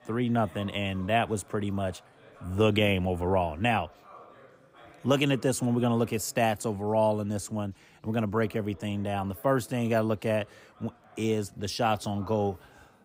3 nothing, And that was pretty much the game overall. Now, looking at this one, we're going to look at stats overall in this one. And we're going to break everything down. The first thing you got to look at is the shots on goal.